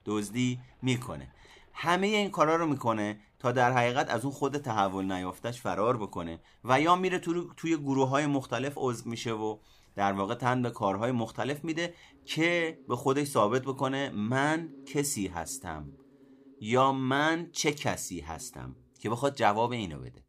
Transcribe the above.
دزدی میکنه. همه این کارا رو میکنه تا در حقیقت از اون خود تحول نیافتش فرار بکنه و یا میره تو، توی گروه های مختلف عضو میشه و در واقع تند به کارهای مختلف میده که به خودش ثابت بکنه من کسی هستم. یا من چه کسی هستم که بخواد جواب اینو بده